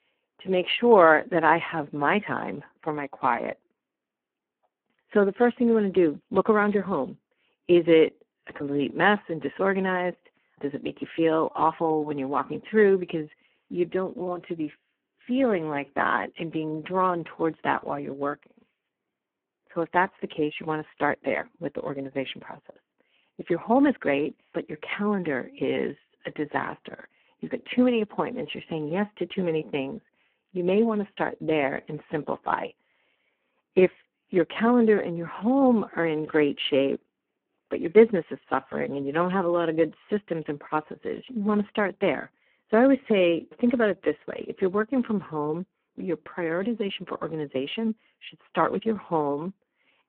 to make sure that I have my time for my quiet. So the first thing you want to do look around your home. Is it a complete mess and disorganized? Does it make you feel awful when you're walking through because you don't want to be feeling like that and being drawn towards that while you're working? So if that's the case you want to start there with the organization process. If your home is great, but your calendar is a disaster, you've got too many appointments, you're saying yes to too many things, you may want to start there and simplify. If your calendar and your home are in great shape, but your business is suffering and you don't have a lot of good systems and processes, you want to start there. So I always say, think about it this way. If you're working from home, your prioritization for organization should start with your home.